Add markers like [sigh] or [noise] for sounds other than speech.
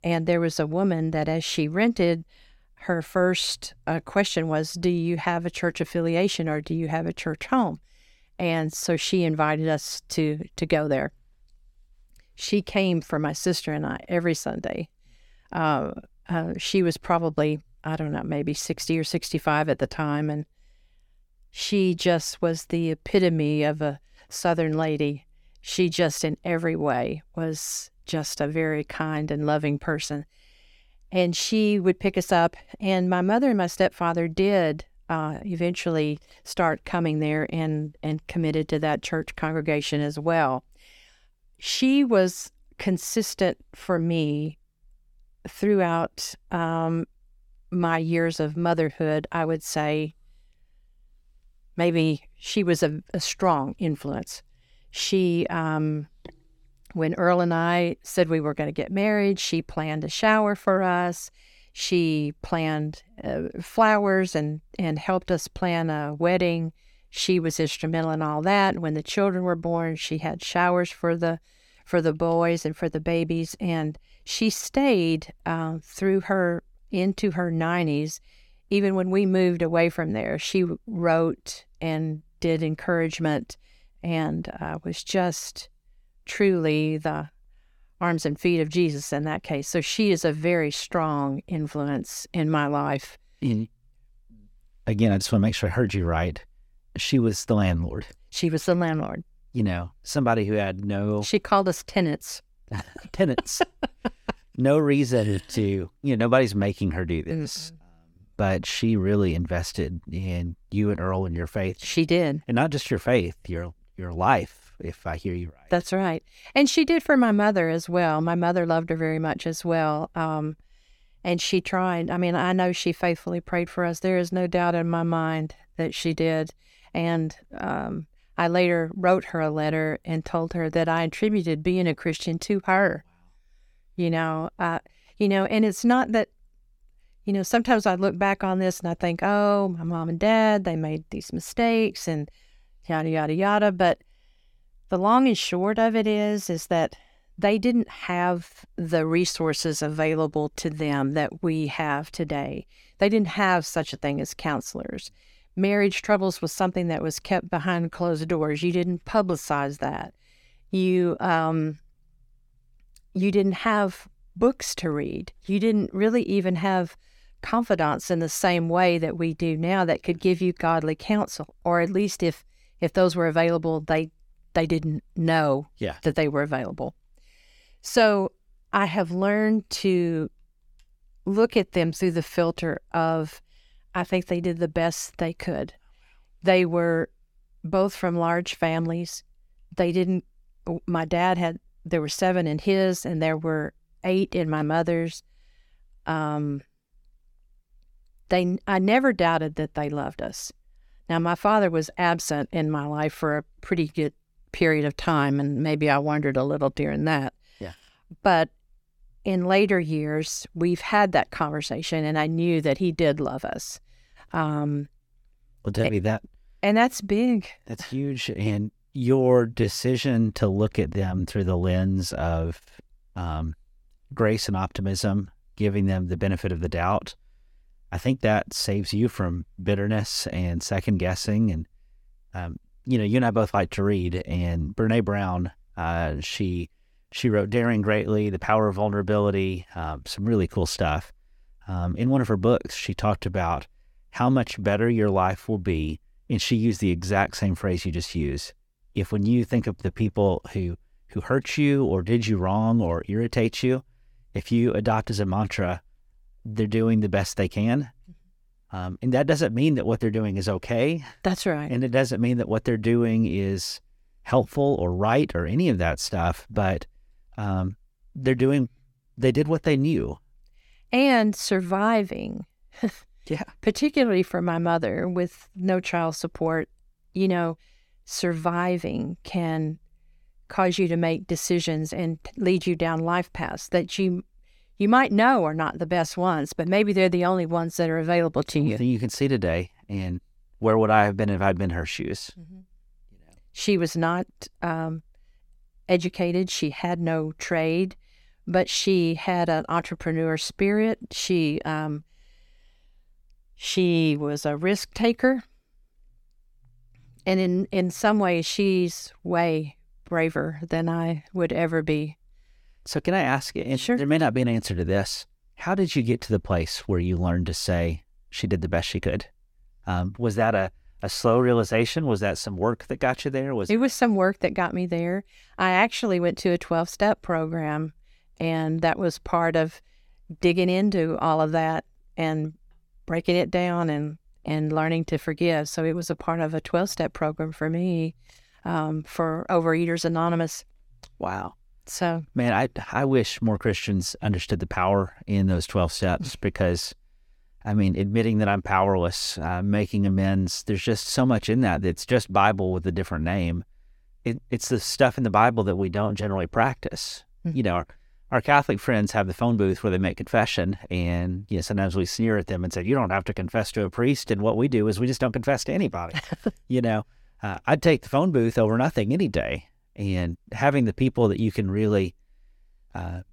and there was a woman that as she rented, her first uh, question was, Do you have a church affiliation or do you have a church home? And so she invited us to, to go there. She came for my sister and I every Sunday. Uh, uh, she was probably, I don't know, maybe 60 or 65 at the time. And she just was the epitome of a Southern lady. She just, in every way, was just a very kind and loving person. And she would pick us up. And my mother and my stepfather did. Uh, eventually, start coming there and and committed to that church congregation as well. She was consistent for me throughout um, my years of motherhood. I would say maybe she was a, a strong influence. She, um, when Earl and I said we were going to get married, she planned a shower for us. She planned uh, flowers and, and helped us plan a wedding. She was instrumental in all that. When the children were born, she had showers for the for the boys and for the babies. And she stayed uh, through her into her nineties, even when we moved away from there. She wrote and did encouragement, and uh, was just truly the. Arms and feet of Jesus in that case. So she is a very strong influence in my life. And again, I just want to make sure I heard you right. She was the landlord. She was the landlord. You know, somebody who had no. She called us tenants. [laughs] tenants. [laughs] no reason to. You know, nobody's making her do this, mm-hmm. but she really invested in you and Earl and your faith. She did, and not just your faith, your your life. If I hear you right, that's right, and she did for my mother as well. My mother loved her very much as well, um, and she tried. I mean, I know she faithfully prayed for us. There is no doubt in my mind that she did, and um, I later wrote her a letter and told her that I attributed being a Christian to her. Wow. You know, uh, you know, and it's not that, you know. Sometimes I look back on this and I think, oh, my mom and dad, they made these mistakes and yada yada yada, but. The long and short of it is, is that they didn't have the resources available to them that we have today. They didn't have such a thing as counselors. Marriage troubles was something that was kept behind closed doors. You didn't publicize that. You, um, you didn't have books to read. You didn't really even have confidants in the same way that we do now that could give you godly counsel, or at least if if those were available, they they didn't know yeah. that they were available so i have learned to look at them through the filter of i think they did the best they could they were both from large families they didn't my dad had there were seven in his and there were eight in my mother's um they i never doubted that they loved us now my father was absent in my life for a pretty good Period of time, and maybe I wondered a little during that. Yeah. But in later years, we've had that conversation, and I knew that he did love us. Um, well, Debbie, that and that's big. That's huge. And your decision to look at them through the lens of um, grace and optimism, giving them the benefit of the doubt, I think that saves you from bitterness and second guessing and. Um, you know, you and I both like to read and Brene Brown, uh, she she wrote Daring Greatly, The Power of Vulnerability, uh, some really cool stuff. Um, in one of her books, she talked about how much better your life will be. And she used the exact same phrase you just use. If when you think of the people who, who hurt you or did you wrong or irritate you, if you adopt as a mantra, they're doing the best they can, um, and that doesn't mean that what they're doing is okay. That's right. And it doesn't mean that what they're doing is helpful or right or any of that stuff, but um, they're doing, they did what they knew. And surviving. [laughs] yeah. Particularly for my mother with no child support, you know, surviving can cause you to make decisions and lead you down life paths that you, you might know are not the best ones, but maybe they're the only ones that are available to you Something you can see today, and where would I have been if I'd been her shoes? Mm-hmm. You know. She was not um, educated, she had no trade, but she had an entrepreneur spirit. she um, she was a risk taker and in in some ways she's way braver than I would ever be. So, can I ask it? and sure. there may not be an answer to this. How did you get to the place where you learned to say she did the best she could? Um, was that a, a slow realization? Was that some work that got you there? Was- it was some work that got me there. I actually went to a 12 step program, and that was part of digging into all of that and breaking it down and, and learning to forgive. So, it was a part of a 12 step program for me um, for Overeaters Anonymous. Wow. So, man, I, I wish more Christians understood the power in those 12 steps mm-hmm. because, I mean, admitting that I'm powerless, uh, making amends, there's just so much in that that's just Bible with a different name. It, it's the stuff in the Bible that we don't generally practice. Mm-hmm. You know, our, our Catholic friends have the phone booth where they make confession, and, you know, sometimes we sneer at them and say, You don't have to confess to a priest. And what we do is we just don't confess to anybody. [laughs] you know, uh, I'd take the phone booth over nothing any day and having the people that you can really uh,